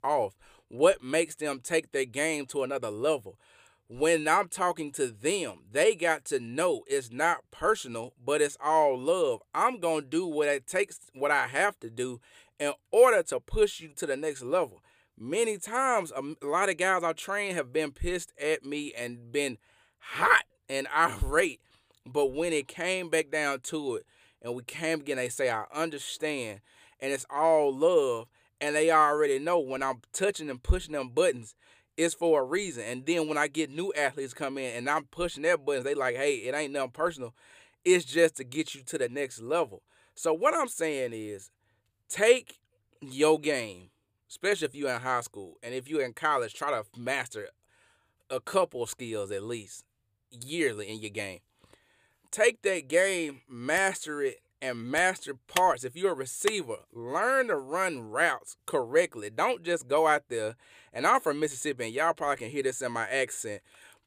off, what makes them take their game to another level. When I'm talking to them, they got to know it's not personal, but it's all love. I'm going to do what it takes, what I have to do in order to push you to the next level. Many times, a lot of guys I've trained have been pissed at me and been hot and irate, but when it came back down to it, and we came again, they say, I understand, and it's all love. And they already know when I'm touching and pushing them buttons, it's for a reason. And then when I get new athletes come in and I'm pushing their buttons, they like, hey, it ain't nothing personal. It's just to get you to the next level. So what I'm saying is, take your game, especially if you're in high school and if you're in college, try to master a couple skills at least yearly in your game. Take that game, master it, and master parts. If you're a receiver, learn to run routes correctly. Don't just go out there. And I'm from Mississippi, and y'all probably can hear this in my accent,